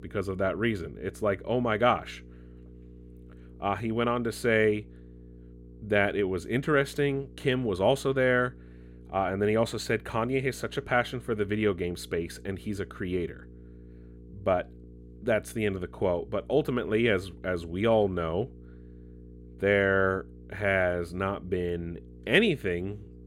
because of that reason." It's like, "Oh my gosh." Uh, he went on to say that it was interesting. Kim was also there. Uh, and then he also said kanye has such a passion for the video game space and he's a creator but that's the end of the quote but ultimately as as we all know there has not been anything